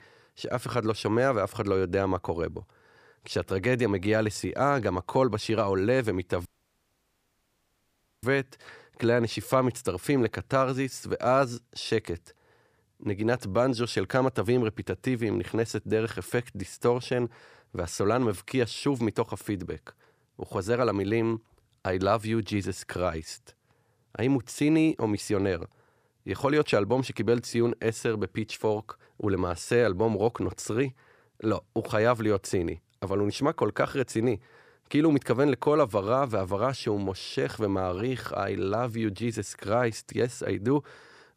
שאף אחד לא שומע ואף אחד לא יודע מה קורה בו. כשהטרגדיה מגיעה לשיאה, גם הקול בשירה עולה ומתעוות, כלי הנשיפה מצטרפים לקתרזיס, ואז שקט. נגינת בנז'ו של כמה תווים רפיטטיביים נכנסת דרך אפקט דיסטורשן והסולן מבקיע שוב מתוך הפידבק. הוא חוזר על המילים I love you, Jesus Christ. האם הוא ציני או מיסיונר? יכול להיות שאלבום שקיבל ציון 10 בפיץ' פורק הוא למעשה אלבום רוק נוצרי? לא, הוא חייב להיות ציני. אבל הוא נשמע כל כך רציני. כאילו הוא מתכוון לכל הבהרה והבהרה שהוא מושך ומעריך I love you, Jesus Christ, yes I do.